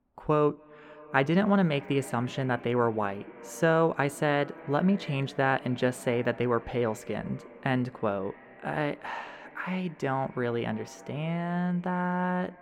Quote, I didn't want to make the assumption that they were white. So I said, let me change that and just say that they were pale skinned. End quote. I, I don't really understand that